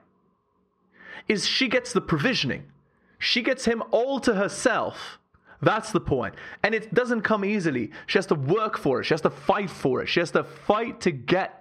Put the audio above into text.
is she gets the provisioning. She gets him all to herself. That's the point. And it doesn't come easily. She has to work for it, she has to fight for it, she has to fight to get